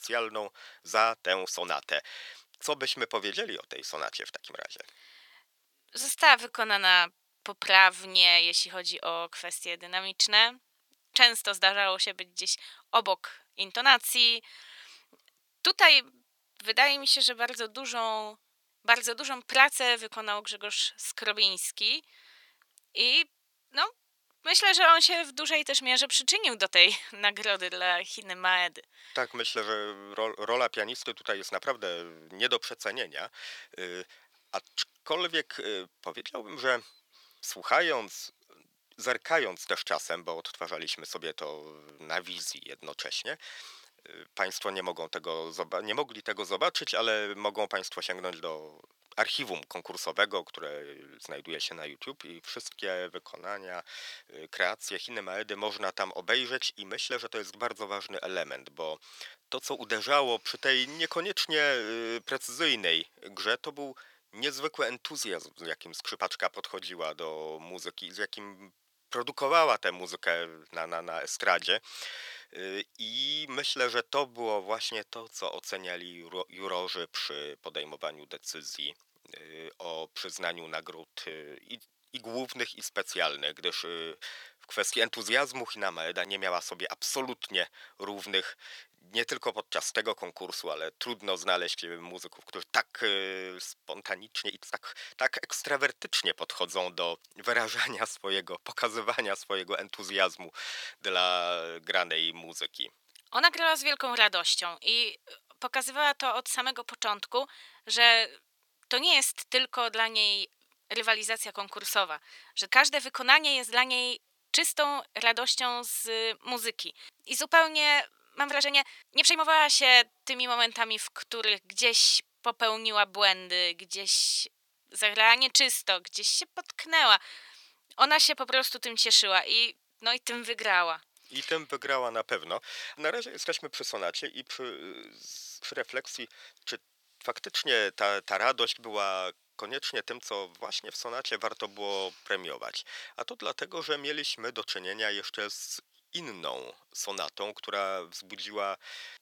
za tę sonatę. Co byśmy powiedzieli o tej sonacie w takim razie? Została wykonana poprawnie, jeśli chodzi o kwestie dynamiczne. Często zdarzało się być gdzieś obok intonacji. Tutaj wydaje mi się, że bardzo dużą, bardzo dużą pracę wykonał Grzegorz Skrobiński i no, myślę, że on się w dużej też mierze przyczynił do tej nagrody dla Chiny Maedy. Tak, myślę, że rola pianisty tutaj jest naprawdę nie do przecenienia, yy, aczkolwiek yy, powiedziałbym, że słuchając... Zerkając też czasem, bo odtwarzaliśmy sobie to na wizji jednocześnie, Państwo nie, mogą tego, nie mogli tego zobaczyć, ale mogą Państwo sięgnąć do archiwum konkursowego, które znajduje się na YouTube i wszystkie wykonania, kreacje Chiny Maedy można tam obejrzeć. I myślę, że to jest bardzo ważny element, bo to, co uderzało przy tej niekoniecznie precyzyjnej grze, to był niezwykły entuzjazm, z jakim skrzypaczka podchodziła do muzyki, z jakim. Produkowała tę muzykę na, na, na estradzie, i myślę, że to było właśnie to, co oceniali jurorzy przy podejmowaniu decyzji o przyznaniu nagród i, i głównych, i specjalnych, gdyż w kwestii entuzjazmu Hina Maeda nie miała sobie absolutnie równych. Nie tylko podczas tego konkursu, ale trudno znaleźć muzyków, którzy tak spontanicznie i tak, tak ekstrawertycznie podchodzą do wyrażania swojego, pokazywania swojego entuzjazmu dla granej muzyki. Ona grała z wielką radością i pokazywała to od samego początku, że to nie jest tylko dla niej rywalizacja konkursowa. Że każde wykonanie jest dla niej czystą radością z muzyki. I zupełnie mam wrażenie, nie przejmowała się tymi momentami, w których gdzieś popełniła błędy, gdzieś zagrała nieczysto, gdzieś się potknęła. Ona się po prostu tym cieszyła i no i tym wygrała. I tym wygrała na pewno. Na razie jesteśmy przy sonacie i przy, przy refleksji, czy faktycznie ta, ta radość była koniecznie tym, co właśnie w sonacie warto było premiować. A to dlatego, że mieliśmy do czynienia jeszcze z inną sonatą, która wzbudziła,